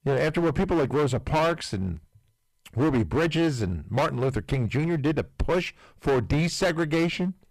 You know, after what people like Rosa Parks and. Ruby Bridges and Martin Luther King Jr. did to push for desegregation.